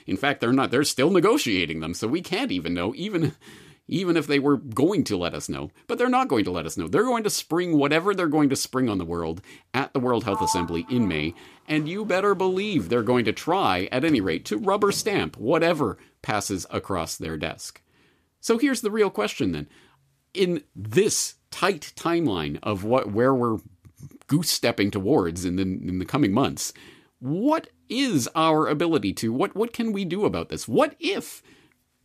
In fact, they're not. They're still negotiating them, so we can't even know even. even if they were going to let us know. But they're not going to let us know. They're going to spring whatever they're going to spring on the world at the World Health Assembly in May, and you better believe they're going to try, at any rate, to rubber stamp whatever passes across their desk. So here's the real question, then. In this tight timeline of what, where we're goose-stepping towards in the, in the coming months, what is our ability to... What, what can we do about this? What if...